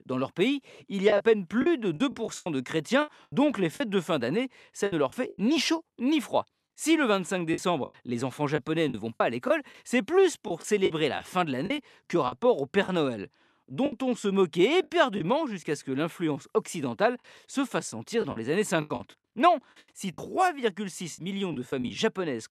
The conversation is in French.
Dans leur pays, il y a à peine plus de 2% de chrétiens, donc les fêtes de fin d'année, ça ne leur fait ni chaud ni froid. Si le 25 décembre, les enfants japonais ne vont pas à l'école, c'est plus pour célébrer la fin de l'année que rapport au Père Noël, dont on se moquait éperdument jusqu'à ce que l'influence occidentale se fasse sentir dans les années 50. Non, si 3,6 millions de familles japonaises